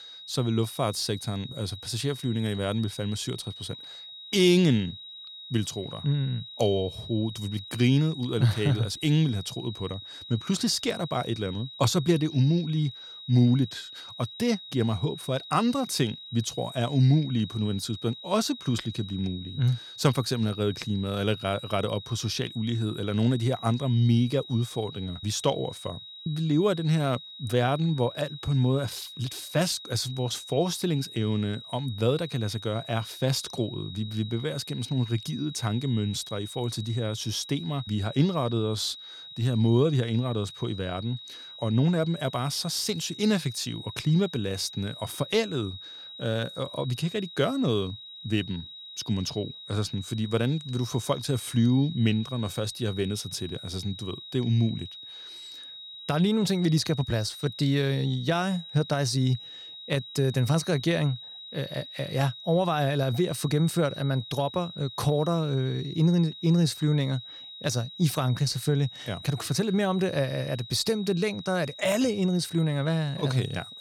så vil luftfartssektoren, altså passagerflyvninger i verden, vil falde med 67 procent ingen vil tro dig mm. overhovedet. Du vil blive grinet ud af det hele, altså ingen vil have troet på dig. Men pludselig sker der bare et eller andet, og så bliver det umuligt muligt. Og det giver mig håb for, at andre ting, vi tror er umulige på nuværende tidspunkt, også pludselig kan blive mulige. Mm. Som for eksempel at redde klimaet, eller rette op på social ulighed, eller nogle af de her andre mega udfordringer, vi står overfor. Vi lever i den her verden, hvor alt på en måde er lidt fast. Altså, vores forestillingsevne om, hvad der kan lade sig gøre, er fastgroet. Vi, vi bevæger os gennem sådan nogle rigide tankemønstre i forhold til de her systemer, vi har indrettet os, de her måder, vi har indrettet os på i verden. Og nogle af dem er bare så sindssygt ineffektive og klimabelastende og forældede. Øh, og, og vi kan ikke rigtig gøre noget ved dem, skulle man tro. Altså, sådan, fordi, hvordan vil du få folk til at flyve mindre, når først de har vendt sig til det? Altså, sådan, du ved, det er umuligt. Der er lige nogle ting, vi lige skal have på plads, fordi jeg hørte dig sige, at den franske regering overvejer eller er ved at få gennemført, at man dropper kortere indrigsflyvninger. Altså i Frankrig selvfølgelig. Ja. Kan du fortælle lidt mere om det? Er, er det bestemte længder? Er det alle indrigsflyvninger? Hvad er, okay, ja.